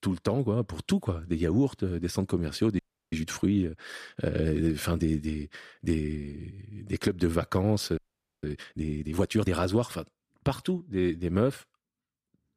tout le temps quoi pour tout quoi des yaourts euh, des centres commerciaux des jus de fruits enfin euh, euh, des, des des des clubs de vacances euh, des, des voitures des rasoirs enfin partout des des meufs